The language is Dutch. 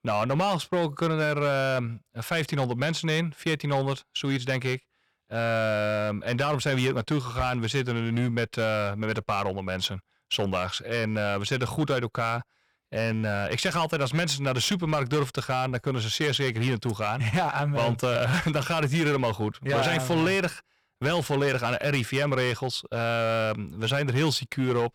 Nou, normaal gesproken kunnen er uh, 1500 mensen in. 1400, zoiets denk ik. Uh, en daarom zijn we hier naartoe gegaan. We zitten er nu met, uh, met, met een paar honderd mensen, zondags. En uh, we zitten goed uit elkaar. En uh, ik zeg altijd, als mensen naar de supermarkt durven te gaan, dan kunnen ze zeer zeker hier naartoe gaan. Ja, want uh, dan gaat het hier helemaal goed. Ja, we zijn amen. volledig, wel volledig aan de RIVM regels. Uh, we zijn er heel secuur op